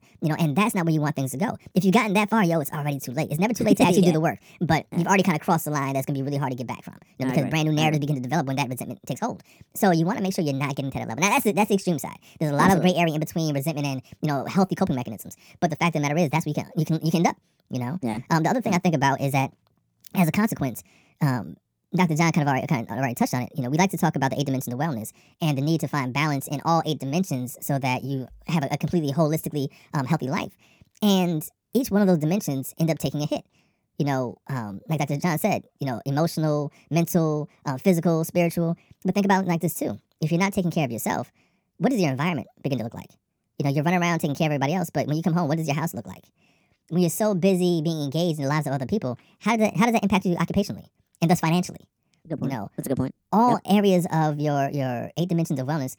You know, and that's not where you want things to go. If you've gotten that far, yo, it's already too late. It's never too late to actually yeah. do the work. But uh-huh. you've already kind of crossed the line that's gonna be really hard to get back from. You know, I because agree. brand new narratives begin to develop when that resentment takes hold. So you want to make sure you're not getting to that level. Now that's the, that's the extreme side. There's a lot Absolutely. of gray area in between resentment and you know healthy coping mechanisms. But the fact of the matter is that's where you can you can you can end up. You know, yeah. Um, the other thing yeah. I think about is that as a consequence, um, Doctor John kind of already kind of already touched on it. You know, we like to talk about the eight dimensions of wellness and the need to find balance in all eight dimensions so that you have a, a completely holistically um, healthy life and each one of those dimensions end up taking a hit you know um, like dr john said you know emotional mental uh, physical spiritual but think about it like this too if you're not taking care of yourself what does your environment begin to look like you know you're running around taking care of everybody else but when you come home what does your house look like when you're so busy being engaged in the lives of other people, how does that how does that impact you occupationally, and thus financially? Good point. You no, know, that's a good point. Yep. All areas of your your eight dimensions of wellness